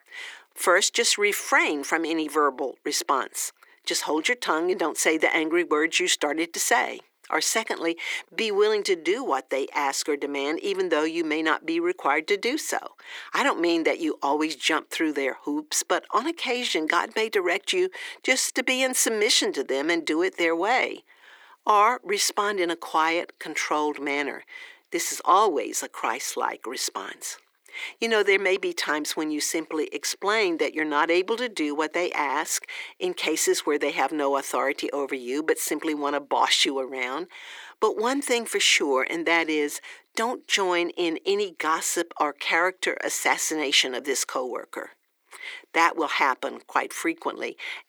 First, just refrain from any verbal response, just hold your tongue and don't say the angry words you started to say. Or, secondly, be willing to do what they ask or demand, even though you may not be required to do so. I don't mean that you always jump through their hoops, but on occasion, God may direct you just to be in submission to them and do it their way. Or, respond in a quiet, controlled manner. This is always a Christ like response. You know there may be times when you simply explain that you're not able to do what they ask in cases where they have no authority over you but simply want to boss you around. But one thing for sure and that is don't join in any gossip or character assassination of this coworker. That will happen quite frequently